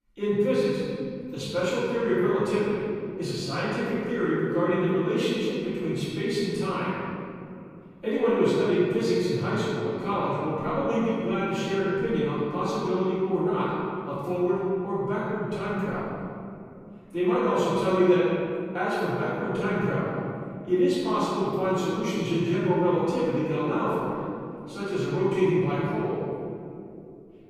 In physics, the special theory of relativity is a scientific theory regarding the relationship between space and time. Anyone who has studied physics in high school or college will probably be glad to share an opinion on the possibility or not of forward or backward time travel. They might also tell you that, as for backward time travel, it is possible to find solutions in general relativity that allow for it, such as a rotating black hole.